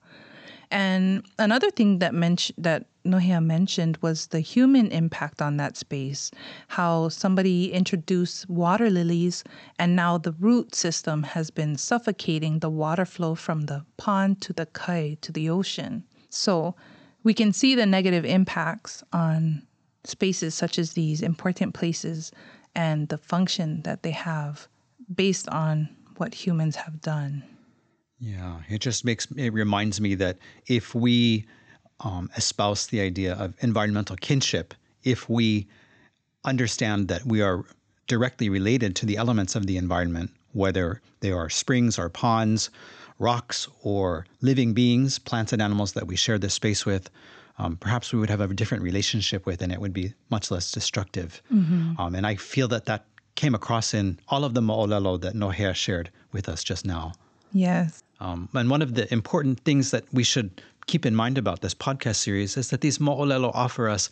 and another thing that mentioned that Nohea mentioned was the human impact on that space. How somebody introduced water lilies, and now the root system has been suffocating the water flow from the pond to the kai, to the ocean. So we can see the negative impacts on spaces such as these important places and the function that they have based on what humans have done. Yeah, it just makes it reminds me that if we um, espouse the idea of environmental kinship. If we understand that we are directly related to the elements of the environment, whether they are springs or ponds, rocks or living beings, plants and animals that we share this space with, um, perhaps we would have a different relationship with and it would be much less destructive. Mm-hmm. Um, and I feel that that came across in all of the maolelo that Nohea shared with us just now. Yes. Um, and one of the important things that we should Keep in mind about this podcast series is that these Mo'olelo offer us